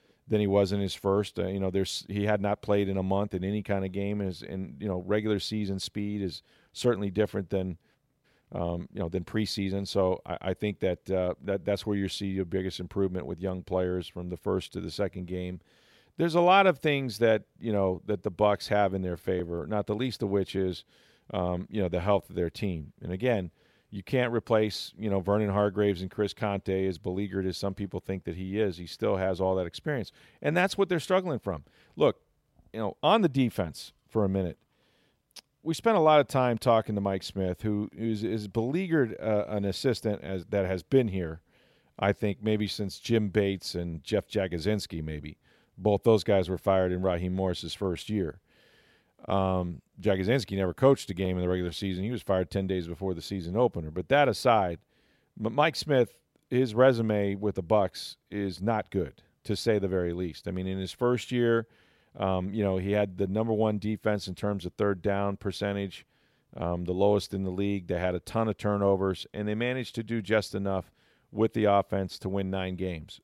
Than he was in his first, uh, you know. There's he had not played in a month in any kind of game, and, his, and you know, regular season speed is certainly different than, um, you know, than preseason. So I, I think that uh, that that's where you see your biggest improvement with young players from the first to the second game. There's a lot of things that you know that the Bucks have in their favor, not the least of which is, um, you know, the health of their team. And again. You can't replace, you know, Vernon Hargraves and Chris Conte as beleaguered as some people think that he is. He still has all that experience. And that's what they're struggling from. Look, you know, on the defense for a minute, we spent a lot of time talking to Mike Smith, who is, is beleaguered uh, an assistant as, that has been here, I think, maybe since Jim Bates and Jeff Jagosinski maybe. Both those guys were fired in Raheem Morris's first year. Um, Jackie Zansky never coached a game in the regular season. He was fired ten days before the season opener. But that aside, Mike Smith, his resume with the Bucks is not good to say the very least. I mean, in his first year, um, you know, he had the number one defense in terms of third down percentage, um, the lowest in the league. They had a ton of turnovers, and they managed to do just enough with the offense to win nine games.